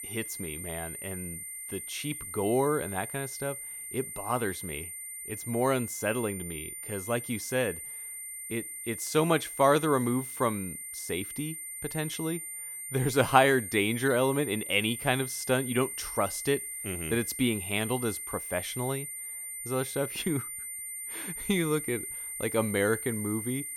hits me, man. And the cheap gore and that kind of stuff, it bothers me it's more unsettling to me because like you said it, it's so much farther removed from safety potentially there's a higher danger element in any kind of stunt you don't trust it mm-hmm. that it's being handled as professionally as other stuff you, you look at like american movie